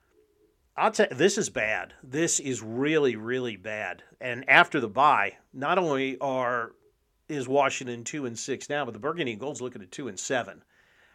i'll tell you this is bad this is really really bad and after the buy not only are is washington two and six now but the burgundy gold's looking at two and seven